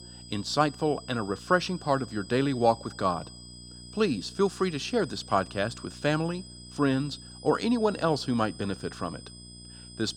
insightful, and a refreshing part of your daily walk with God. Please feel free to share this podcast with family, friends, or anyone else who might benefit from it. This